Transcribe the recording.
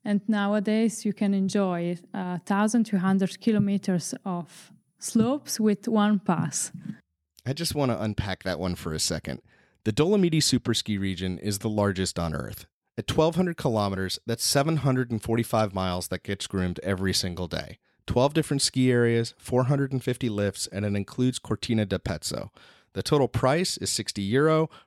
And nowadays, you can enjoy 1,200 kilometers of slopes with one pass. I just want to unpack that one for a second. The Dolomiti Super Ski Region is the largest on Earth. At 1,200 kilometers, that's 745 miles that gets groomed every single day. 12 different ski areas, 450 lifts, and it includes Cortina da Pezzo. The total price is 60 euro